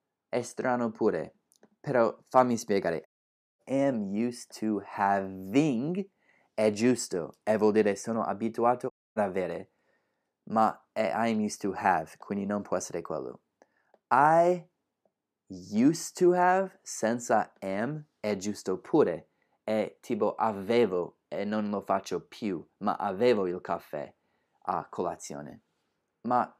è strano pure, però fammi spiegare. am used to having, è giusto, e vuol dire sono abituato ad avere, ma è I am used to have, quindi non può essere quello. I used to have senza am, è giusto pure, e tipo avevo e non lo faccio più, ma avevo il caffè a colazione. Ma